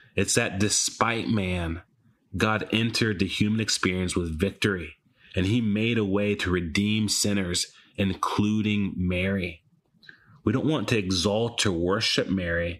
It's that despite man, God entered the human experience with victory and he made a way to redeem sinners including mary we don't want to exalt or worship mary